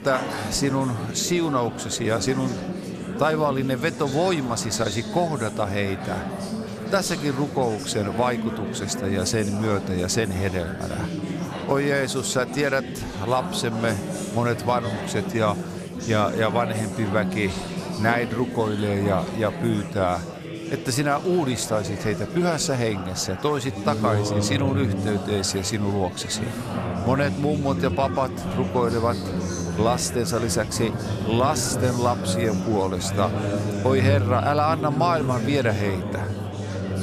sinun siunauksesi ja sinun taivaallinen vetovoimasi saisi kohdata heitä tässäkin rukouksen vaikutuksesta ja sen myötä ja sen hedelmänä. Oi Jeesus, sä tiedät lapsemme, monet vanhukset ja, ja, ja vanhempi väki näin rukoilee ja, ja, pyytää, että sinä uudistaisit heitä pyhässä hengessä ja toisit takaisin sinun yhteyteesi ja sinun luoksesi. Monet mummot ja papat rukoilevat lastensa lisäksi lasten lapsien puolesta. Oi Herra, älä anna maailman viedä heitä,